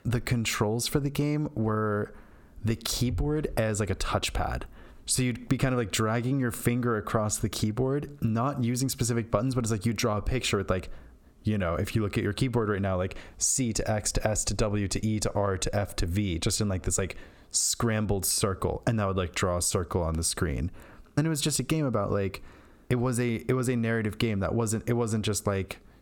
the controls for the game were the keyboard as like a touchpad so you'd be kind of like dragging your finger across the keyboard not using specific buttons but it's like you draw a picture with like you know if you look at your keyboard right now like c to x to s to w to e to r to f to v just in like this like scrambled circle and that would like draw a circle on the screen and it was just a game about like it was a it was a narrative game that wasn't it wasn't just like